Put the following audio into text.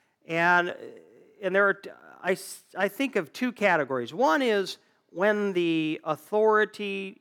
And, and there are, I, I think of two categories. One is when the authority